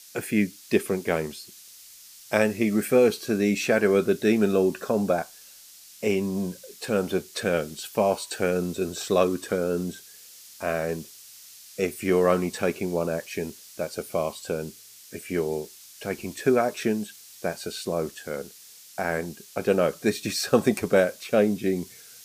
a few different games. And he refers to the Shadow of the Demon Lord combat in terms of turns, fast turns and slow turns. And if you're only taking one action, that's a fast turn. If you're taking two actions, that's a slow turn. And I don't know if this just something about changing